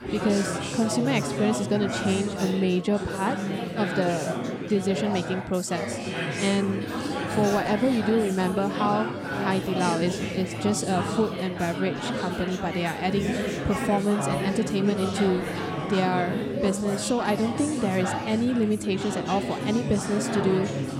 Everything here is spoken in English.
Because consumer experience is gonna change a major part of the decision making process. And for whatever you do, remember how Hai Di is is just a food and beverage company, but they are adding performance and entertainment into their business. so I don't think there is any limitations at all for any business to do